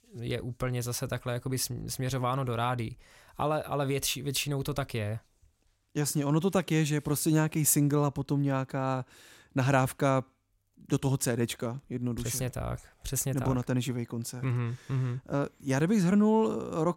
je úplně zase takhle jakoby směřováno do rády, ale, ale větši, většinou to tak je. Jasně, ono to tak je, že je prostě nějaký single a potom nějaká nahrávka do toho CDčka jednoduše. Přesně tak, přesně Nebo tak. na ten živý koncert. Mm-hmm. Uh, já bych zhrnul